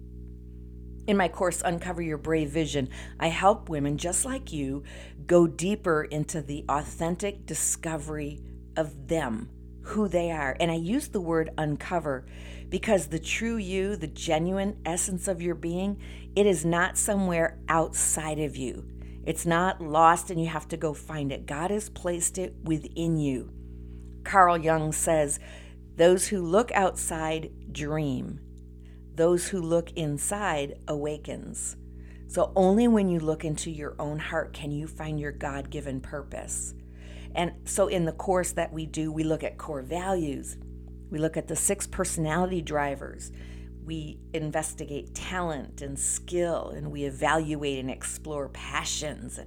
In my course, Uncover Your Brave Vision, I help women just like you go deeper into the authentic discovery of them who they are and i use the word uncover because the true you the genuine essence of your being it is not somewhere outside of you it's not lost and you have to go find it god has placed it within you carl jung says those who look outside dream those who look inside awakens so only when you look into your own heart can you find your god given purpose and so, in the course that we do, we look at core values. We look at the six personality drivers. We investigate talent and skill, and we evaluate and explore passions.